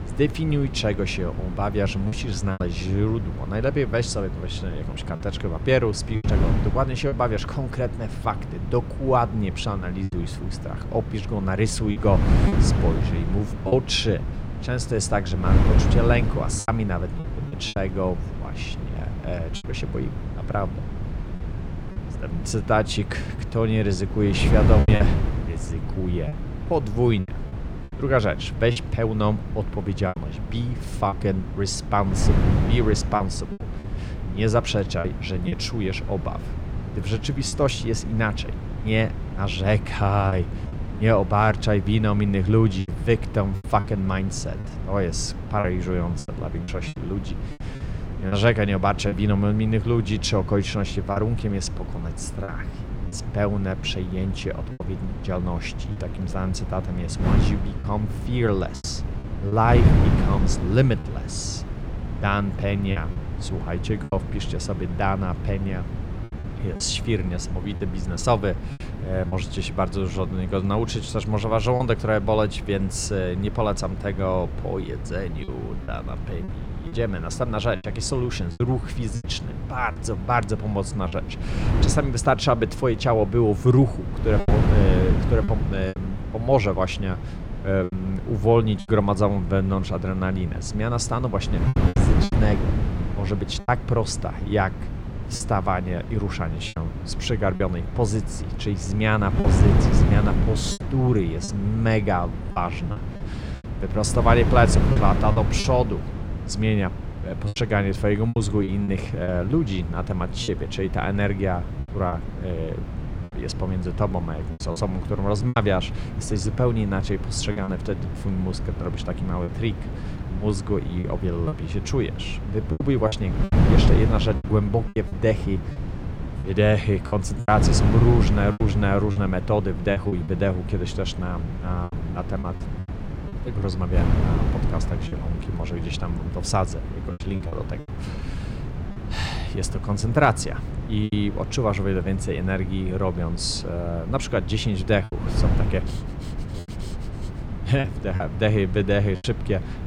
Zdefiniuj czego się obawiasz, musisz znaleźć źródło, najlepiej weź sobie jakąś karteczkę papieru, spisz czego dokładnie się obawiasz, konkretne fakty, dokładnie przeanalizuj swój strach, opisz go, narysuj go, spojrzyj mu w oczy. Często jest tak, że mamy poczucie lęku, a sami nawet nie wiemy czego właśnie, czego się boimy, naprawdę. Następny cytacik, kto nie ryzykuje świadomie, ryzykuje podwójnie. Druga rzecz, weź pełną odpowiedzialność. Be fucking responsible. Be responsible. Nie zaprzeczaj, że nie czujesz obaw, gdy w rzeczywistości jest inaczej. Nie narzekaj, nie obarczaj winą innych ludzi. Victim fucking mindset. To jest paraliżujące dla większości ludzi. Nie narzekaj, nie obarczaj winom innych ludzi, czy okoliczności. Warunkiem jest pokonać strach, jest pełne przejęcie odpowiedzialności. Takim znanym cytatem jest: Once you become fearless, life becomes limitless. Dan, penia, słuchajcie go, wpiszcie sobie dana, penia. Jest świr niesamowity, biznesowy. E, możecie się bardzo dużo nauczyć. Też może wasz żołądek trochę boleć, więc e, nie polecam tego po jedzeniu. Da na Jedziemy. Następna rzecz. Jakieś solutions. Ruch fizyczny. Bardzo, bardzo pomocna rzecz. Czasami wystarczy, aby twoje ciało było w ruchu, które, mo- e, które pom- e, pomoże właśnie e, um, uwolnić gromadzoną wewnątrz adrenalinę. Zmiana stanu właśnie fizycznego może być tak prosta jak Wstawanie i ruszanie się z przygarbionej pozycji, czyli zmiana pozycji, zmiana postury jest mega ważna. Wyprostowanie pleców klata do przodu, zmienia postrzeganie Twojego mózgu i innych ludzi na temat Ciebie, czyli ta energia, która jest pomiędzy Tobą a jakimś osobą, z którą rozmawiasz, jesteś zupełnie inaczej postrzegany. Wtedy twój mózg. Robisz taki mały trik mózgu i o wiele lepiej się czujesz. Wypróbuj właśnie jeszcze jedna rzecz, głębokie wdechy, wydechy, koncentracje są różne, różne różne metody wdechu i wydechu. Kiedyś też na, na, na temat. Tego rozmawiałem na podcastach Zielonki. Może gdzieś tam wam to wsadzę. Jakoś linka do tego. Jest to koncentracja i odczuwasz o wiele więcej energii robiąc e, na przykład 10 dechów. Są takie wdechy, wydechy, szybkie